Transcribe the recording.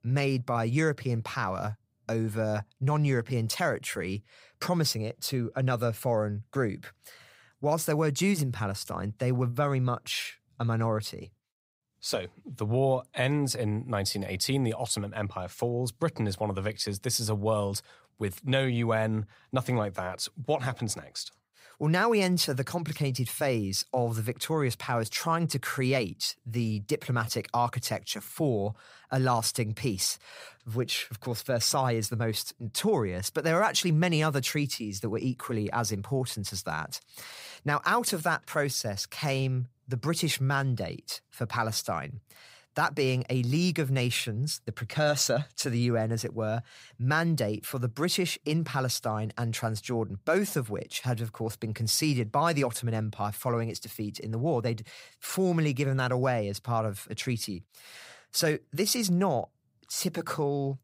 made by a European power. Over non European territory, promising it to another foreign group. Whilst there were Jews in Palestine, they were very much a minority. So the war ends in 1918, the Ottoman Empire falls, Britain is one of the victors. This is a world with no UN, nothing like that. What happens next? Well, now we enter the complicated phase of the victorious powers trying to create the diplomatic architecture for a lasting peace, which, of course, Versailles is the most notorious, but there are actually many other treaties that were equally as important as that. Now, out of that process came the British mandate for Palestine. That being a League of Nations, the precursor to the UN, as it were, mandate for the British in Palestine and Transjordan, both of which had, of course, been conceded by the Ottoman Empire following its defeat in the war. They'd formally given that away as part of a treaty. So, this is not typical